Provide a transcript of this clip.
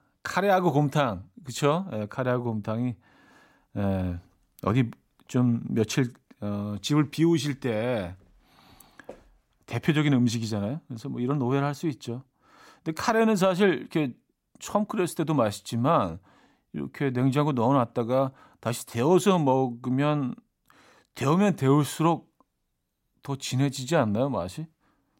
카레하고 곰탕, 그렇죠? 네, 카레하고 곰탕이 네, 어디... 좀 며칠 집을 비우실 때 대표적인 음식이잖아요. 그래서 뭐 이런 노회를 할수 있죠. 근데 카레는 사실 이 처음 끓였을 때도 맛있지만 이렇게 냉장고 넣어놨다가 다시 데워서 먹으면 데우면 데울수록 더 진해지지 않나요? 맛이